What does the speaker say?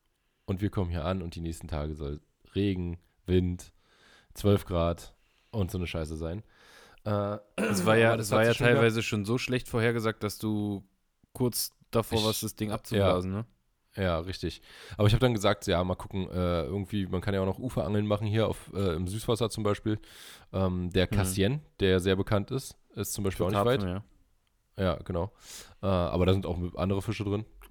Und wir kommen hier an und die nächsten Tage soll Regen, Wind, 12 Grad und so eine Scheiße sein. Es äh, war ja, das war ja schon teilweise gehabt. schon so schlecht vorhergesagt, dass du kurz davor ich, warst, das Ding abzublasen, ne? Ja. Ja, richtig. Aber ich habe dann gesagt, ja, mal gucken, äh, irgendwie, man kann ja auch noch Uferangeln machen hier auf äh, im Süßwasser zum Beispiel. Ähm, der Kassien, mhm. der sehr bekannt ist, ist zum Beispiel für auch nicht Karpfen, weit. Ja, ja genau. Äh, aber da sind auch andere Fische drin.